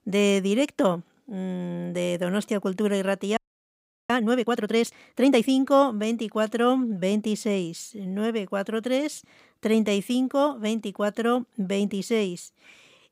de directo de Donostia Cultura y Ratia, 943-35-24-26.